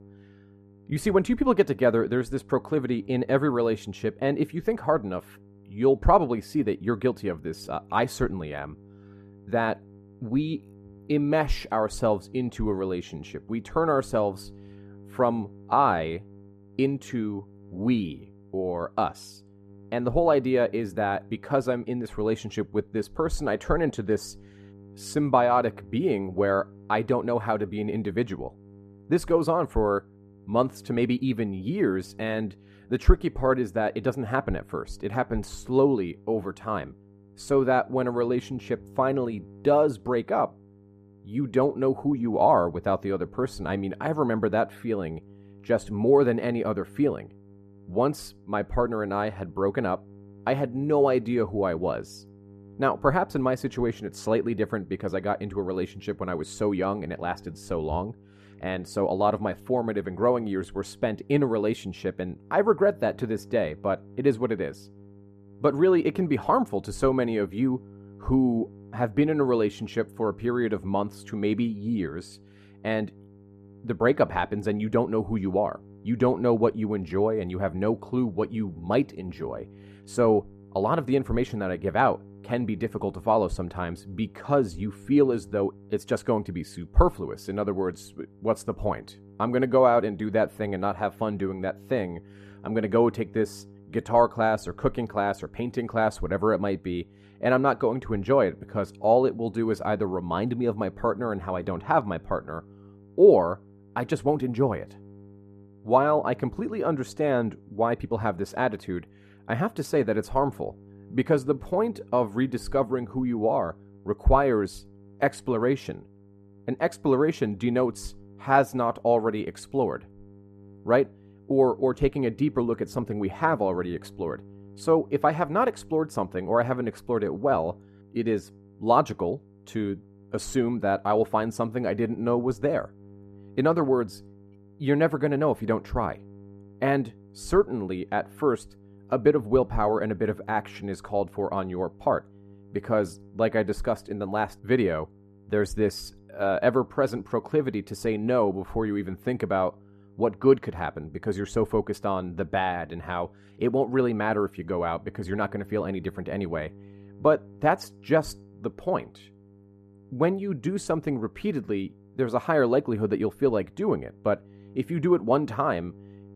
you see, when two people get together, there's this proclivity in every relationship. And if you think hard enough, you'll probably see that you're guilty of this. Uh, I certainly am. That we enmesh ourselves into a relationship. We turn ourselves from I into we or us. And the whole idea is that because I'm in this relationship with this person, I turn into this symbiotic being where I don't know how to be an individual. This goes on for. Months to maybe even years. And the tricky part is that it doesn't happen at first. It happens slowly over time. So that when a relationship finally does break up, you don't know who you are without the other person. I mean, I remember that feeling just more than any other feeling. Once my partner and I had broken up, I had no idea who I was. Now, perhaps in my situation, it's slightly different because I got into a relationship when I was so young and it lasted so long. And so a lot of my formative and growing years were spent in a relationship. And I regret that to this day, but it is what it is. But really, it can be harmful to so many of you who have been in a relationship for a period of months to maybe years. And the breakup happens and you don't know who you are. You don't know what you enjoy and you have no clue what you might enjoy. So a lot of the information that I give out. Can be difficult to follow sometimes because you feel as though it's just going to be superfluous. In other words, what's the point? I'm going to go out and do that thing and not have fun doing that thing. I'm going to go take this guitar class or cooking class or painting class, whatever it might be, and I'm not going to enjoy it because all it will do is either remind me of my partner and how I don't have my partner, or I just won't enjoy it. While I completely understand why people have this attitude, I have to say that it's harmful because the point of rediscovering who you are requires exploration and exploration denotes has not already explored right or or taking a deeper look at something we have already explored so if i have not explored something or i haven't explored it well it is logical to assume that i will find something i didn't know was there in other words you're never going to know if you don't try and certainly at first a bit of willpower and a bit of action is called for on your part because, like I discussed in the last video, there's this uh, ever present proclivity to say no before you even think about what good could happen because you're so focused on the bad and how it won't really matter if you go out because you're not going to feel any different anyway. But that's just the point. When you do something repeatedly, there's a higher likelihood that you'll feel like doing it, but if you do it one time,